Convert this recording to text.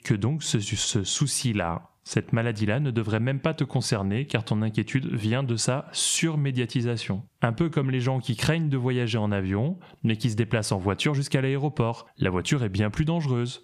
que donc ce, ce souci-là, cette maladie-là ne devrait même pas te concerner car ton inquiétude vient de sa surmédiatisation. Un peu comme les gens qui craignent de voyager en avion mais qui se déplacent en voiture jusqu'à l'aéroport. La voiture est bien plus dangereuse,